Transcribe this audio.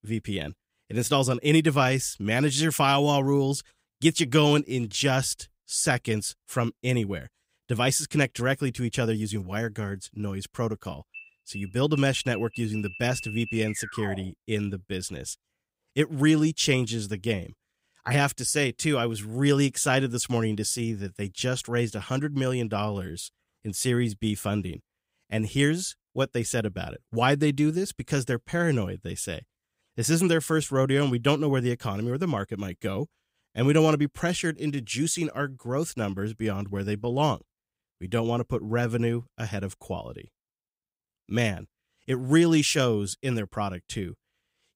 VPN. It installs on any device, manages your firewall rules, gets you going in just seconds from anywhere devices connect directly to each other using wireguard's noise protocol so you build a mesh network using the best vpn security in the business it really changes the game. i have to say too i was really excited this morning to see that they just raised a hundred million dollars in series b funding and here's what they said about it why they do this because they're paranoid they say this isn't their first rodeo and we don't know where the economy or the market might go. And we don't want to be pressured into juicing our growth numbers beyond where they belong. We don't want to put revenue ahead of quality. Man, it really shows in their product, too.